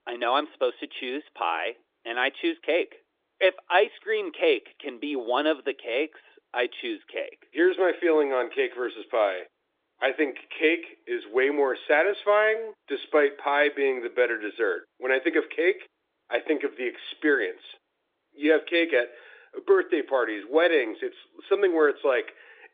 I know I'm supposed to choose pie and I choose cake. If ice cream cake can be one of the cakes, I choose cake. Here's my feeling on cake versus pie. I think cake is way more satisfying, despite pie being the better dessert. When I think of cake, I think of the experience. You have cake at birthday parties, weddings. it's something where it's like